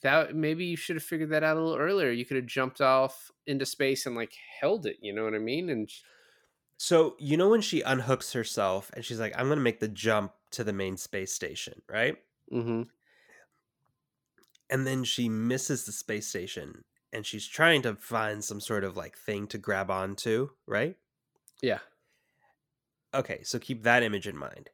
maybe you should have figured that out a little earlier. You could have jumped off into space and like held it. you know what I mean?" And she- so you know when she unhooks herself and she's like, "I'm gonna make the jump to the main space station, right? Mm-hmm. And then she misses the space station. And she's trying to find some sort of like thing to grab onto, right? Yeah. Okay, so keep that image in mind